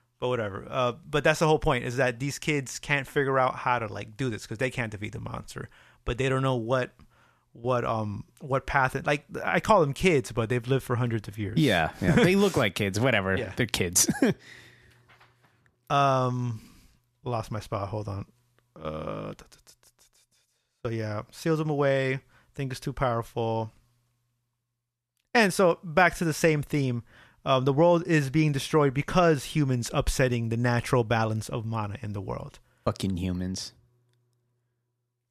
but whatever. Uh, but that's the whole point is that these kids can't figure out how to like do this because they can't defeat the monster, but they don't know what what um what path. It, like I call them kids, but they've lived for hundreds of years. Yeah, yeah. they look like kids. Whatever, they're kids. um lost my spot hold on uh so yeah seals them away think is too powerful and so back to the same theme um the world is being destroyed because humans upsetting the natural balance of mana in the world fucking humans